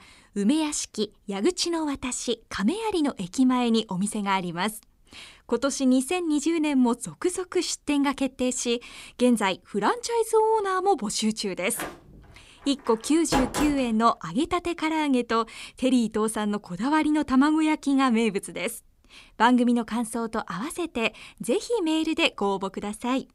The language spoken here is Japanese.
梅屋敷矢口の私亀有の駅前にお店があります今年二千二十年も続々出店が決定し、現在、フランチャイズオーナーも募集中です。一個九十九円の揚げたて唐揚げと、テリー伊藤さんのこだわりの卵焼きが名物です。番組の感想と合わせて、ぜひメールでご応募ください